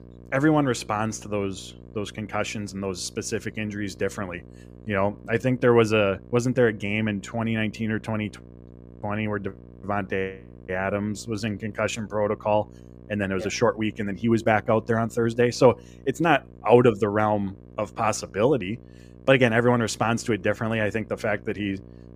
everyone responds to those those concussions and those specific injuries differently you know i think there was a wasn't there a game in 2019 or 2020 where devonte adams was in concussion protocol and then it was yeah. a short week, and then he was back out there on Thursday. So it's not out of the realm of possibility. But again, everyone responds to it differently. I think the fact that he